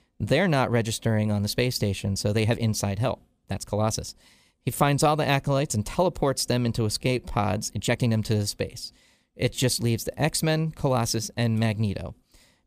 they're not registering on the space station, so they have inside help. That's Colossus. He finds all the acolytes and teleports them into escape pods, ejecting them to the space. It just leaves the X-Men, Colossus, and Magneto.